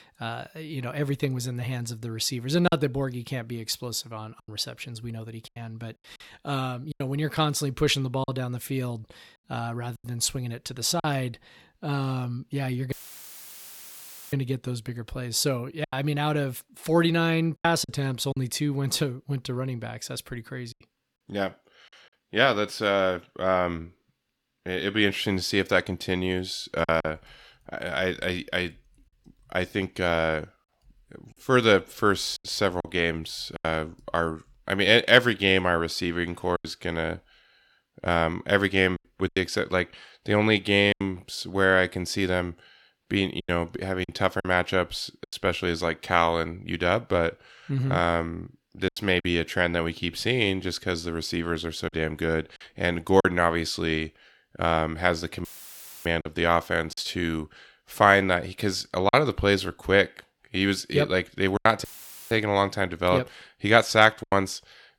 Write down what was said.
Uh, you know everything was in the hands of the receivers and not that Borgie can't be explosive on on receptions we know that he can but um you know when you're constantly pushing the ball down the field uh rather than swinging it to the side um yeah you're going to get those bigger plays so yeah i mean out of 49 pass attempts only two went to went to running backs that's pretty crazy yeah yeah that's uh um it will be interesting to see if that continues uh i i i i think uh for the first several games are uh, i mean every game our receiving core is gonna um, every game with the except like the only games where i can see them being you know having tougher matchups especially is like cal and uw but mm-hmm. um, this may be a trend that we keep seeing just because the receivers are so damn good and gordon obviously um, has the command of the offense to find that because a lot of the plays are quick he was yep. it, like they were not taking a long time to develop. Yep. He got sacked once.